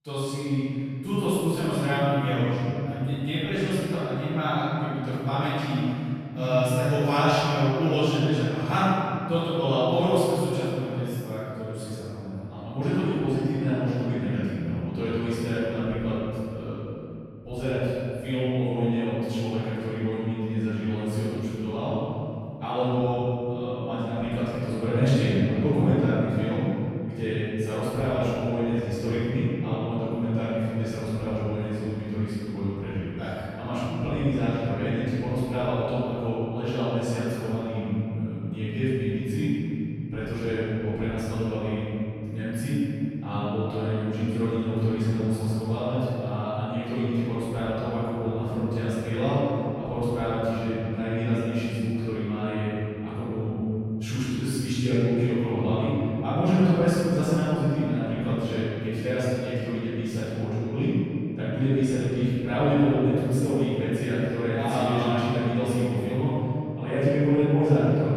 si túto skúsenosť reálne neodžil. A ne- neprežil si to a nemá akoby to v pamäti uh, mm-hmm. s takou vášňou uložené, že aha, toto bola obrovská súčasť môjho detstva, ktorú si zapamätám. Ano, a môže to byť pozitívne a môže to byť negatívne, lebo to je to isté ako napríklad uh, pozerať film o vojne od človeka, ktorý vojnu nikdy nezažil, len si o tom študoval, alebo mať napríklad, keď to zoberieme ešte inak, mať dokumentárny film, kde sa rozprávaš o vojne s historikmi alebo mať dokumentárny film, kde sa rozprávaš o vojne s ľuďmi, ktorí si tú vojnu prežili. Tak. A máš úplne iný zážitok. A jeden ti porozpráva o tom, ako ležal mesiac schovaný niekde v pivnici, pretože ho prenasledovali Nemci a bol to, ja neviem, žiť s rodinou, ktorý sa tam musel schovávať a, a, niekto iný ti porozpráva to, ako bol na fronte a strieľal a porozpráva ti, že najvýraznejší zvuk, ktorý má je, ako mu svištia gulky okolo hlavy. A môžeme to presunúť zase na pozitívne, napríklad, že keď teraz ti niekto ide písať o džungli, tak bude písať o tých pravdepodobne tuctových veciach, ktoré si vieš načítať, videl si ich vo filmoch. Ale ja ti viem povedať môj zážitok.